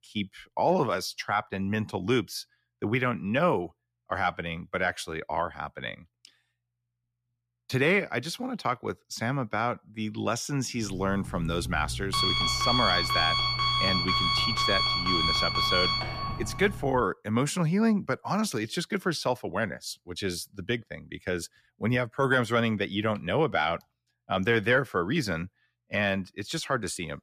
keep all of us trapped in mental loops that we don't know are happening but actually are happening Today, I just want to talk with Sam about the lessons he's learned from those masters so we can summarize that and we can teach that to you in this episode. It's good for emotional healing, but honestly, it's just good for self awareness, which is the big thing. Because when you have programs running that you don't know about, um, they're there for a reason and it's just hard to see them.